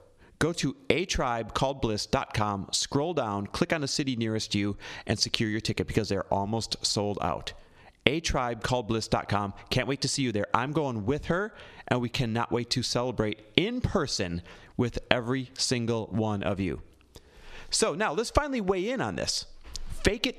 go to a tribe called bliss.com scroll down click on a city nearest you and secure your ticket because they are almost sold out a tribe called bliss.com can't wait to see you there i'm going with her and we cannot wait to celebrate in person With every single one of you. So now let's finally weigh in on this. Fake it